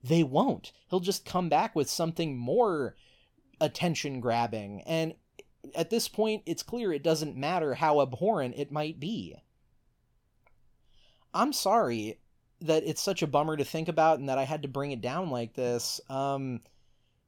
They won't. He'll just come back with something more attention grabbing. And at this point it's clear it doesn't matter how abhorrent it might be. I'm sorry that it's such a bummer to think about and that I had to bring it down like this. Um